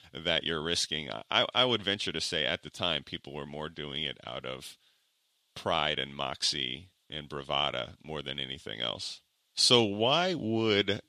that you're risking. I, I would venture to say at the time, people were more doing it out of pride and moxie and bravada more than anything else so why would